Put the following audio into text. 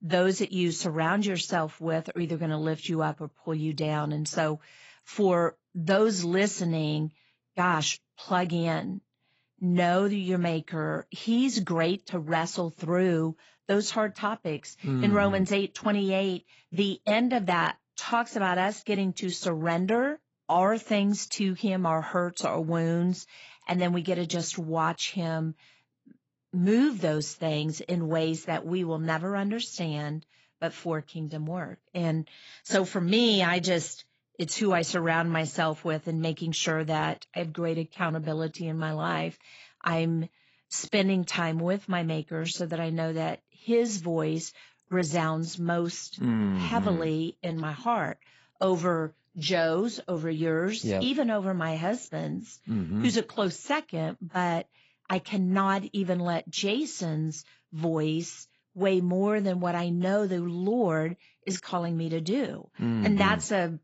Those that you surround yourself with are either going to lift you up or pull you down. And so for those listening, gosh, plug in. Know your maker. He's great to wrestle through those hard topics. Mm. In Romans 8 28, the end of that talks about us getting to surrender our things to Him, our hurts, our wounds. And then we get to just watch Him move those things in ways that we will never understand, but for kingdom work. And so for me, I just it's who i surround myself with and making sure that i have great accountability in my life i'm spending time with my maker so that i know that his voice resounds most mm-hmm. heavily in my heart over joe's over yours yep. even over my husband's mm-hmm. who's a close second but i cannot even let jason's voice weigh more than what i know the lord is calling me to do mm-hmm. and that's a